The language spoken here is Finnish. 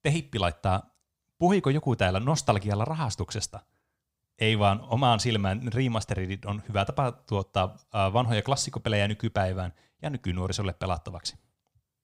Tehippi laittaa, puhiko joku täällä nostalgialla rahastuksesta? Ei vaan omaan silmään remasterit on hyvä tapa tuottaa vanhoja klassikopelejä nykypäivään ja nykynuorisolle pelattavaksi.